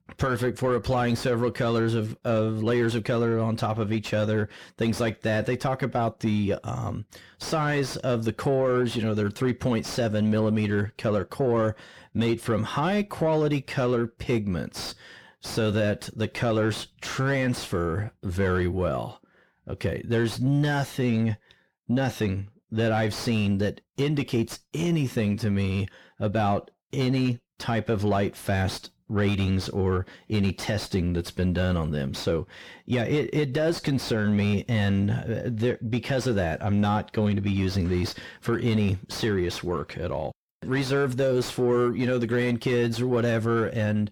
perfect for applying several colors of, of layers of color on top of each other, things like that. They talk about the um, size of the cores. You know, they're 3.7 millimeter color core made from high quality color pigments so that the colors transfer very well. Okay, there's nothing, nothing that I've seen that indicates anything to me about any type of light fast ratings or any testing that's been done on them. So, yeah, it, it does concern me. And there, because of that, I'm not going to be using these for any serious work at all. Reserve those for, you know, the grandkids or whatever and